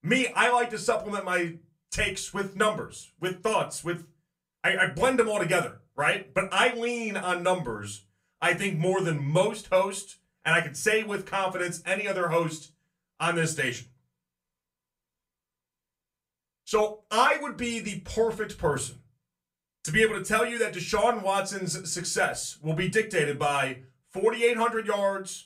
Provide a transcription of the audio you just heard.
Me, I like to supplement my takes with numbers, with thoughts, with, I, I blend them all together, right? But I lean on numbers, I think, more than most hosts. And I can say with confidence, any other host on this station. So I would be the perfect person to be able to tell you that Deshaun Watson's success will be dictated by 4,800 yards,